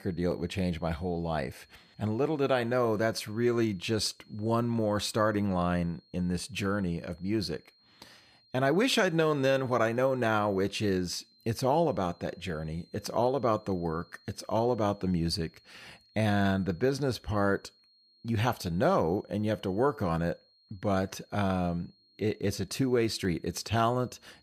deal, it would change my whole life. And little did I know, that's really just one more starting line in this journey of music. And I wish I'd known then what I know now, which is it's all about that journey. It's all about the work. It's all about the music. And the business part, you have to know and you have to work on it. But, um, it's a two way street. It's talent